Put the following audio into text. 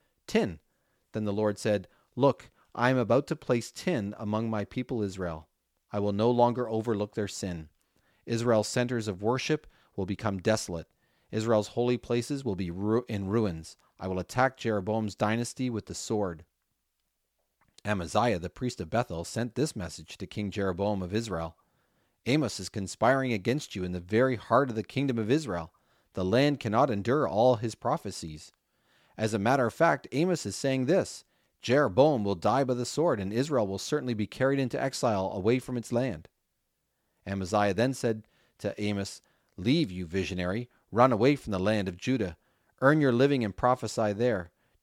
Tin. And the Lord said, Look, I am about to place tin among my people Israel. I will no longer overlook their sin. Israel's centers of worship will become desolate. Israel's holy places will be ru- in ruins. I will attack Jeroboam's dynasty with the sword. Amaziah, the priest of Bethel, sent this message to King Jeroboam of Israel Amos is conspiring against you in the very heart of the kingdom of Israel. The land cannot endure all his prophecies. As a matter of fact, Amos is saying this Jeroboam will die by the sword, and Israel will certainly be carried into exile away from its land. Amaziah then said to Amos, Leave, you visionary. Run away from the land of Judah. Earn your living and prophesy there.